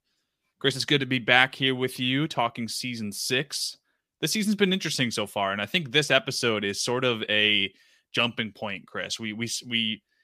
Chris, it's good to be back here with you, talking season six. The season's been interesting so far, and I think this episode is sort of a jumping point chris we, we we